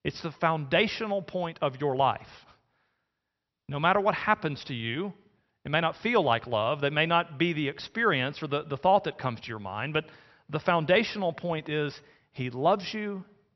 It's the foundational point of your life. No matter what happens to you, it may not feel like love. That may not be the experience or the, the thought that comes to your mind. But the foundational point is He loves you